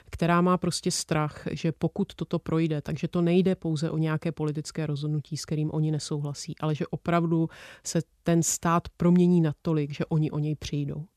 která má prostě strach, že pokud toto projde, takže to nejde pouze o nějaké politické rozhodnutí, s kterým oni nesouhlasí, ale že opravdu se ten stát promění natolik, že oni o něj přijdou.